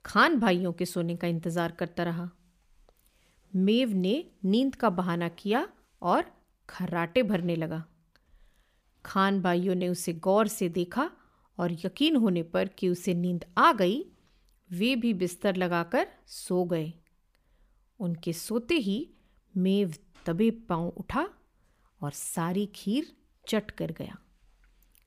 खान भाइयों के सोने का इंतज़ार करता रहा मेव ने नींद का बहाना किया और खर्राटे भरने लगा खान भाइयों ने उसे गौर से देखा और यकीन होने पर कि उसे नींद आ गई वे भी बिस्तर लगाकर सो गए उनके सोते ही मेव दबे पाँव उठा और सारी खीर चट कर गया